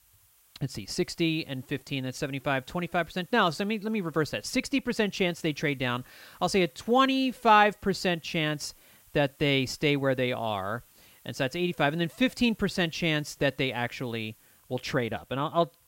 let's see 60 and 15 that's 75 25% now so let me, let me reverse that 60% chance they trade down i'll say a 25% chance that they stay where they are and so that's 85 and then 15% chance that they actually will trade up and i'll, I'll